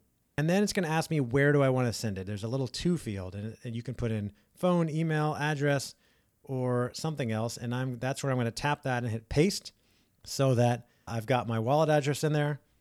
And then it's going to ask me where do I want to send it. There's a little to field and you can put in phone, email, address, or something else. And I'm, that's where I'm going to tap that and hit paste so that I've got my wallet address in there.